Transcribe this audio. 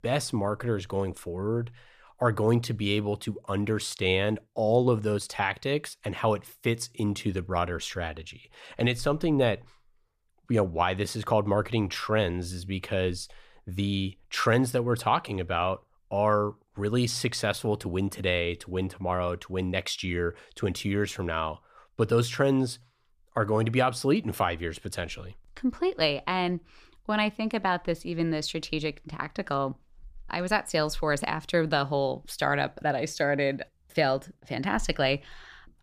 best marketers going forward are going to be able to understand all of those tactics and how it fits into the broader strategy. And it's something that, you know, why this is called marketing trends is because the trends that we're talking about. Are really successful to win today, to win tomorrow, to win next year, to win two years from now. But those trends are going to be obsolete in five years potentially. Completely. And when I think about this, even the strategic and tactical, I was at Salesforce after the whole startup that I started failed fantastically.